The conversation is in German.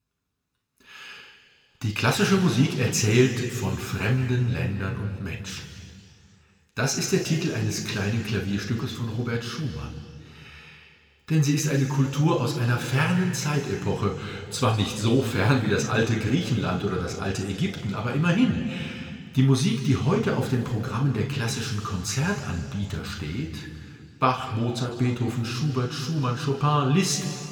Die klassische Musik erzählt von fremden Ländern und Menschen. Das ist der Titel eines kleinen Klavierstückes von Robert Schumann. Denn sie ist eine Kultur aus einer fernen Zeitepoche. Zwar nicht so fern wie das alte Griechenland oder das alte Ägypten, aber immerhin. Die Musik, die heute auf den Programmen der klassischen Konzertanbieter steht, Bach, Mozart, Beethoven, Schubert, Schumann, Chopin, Liszt,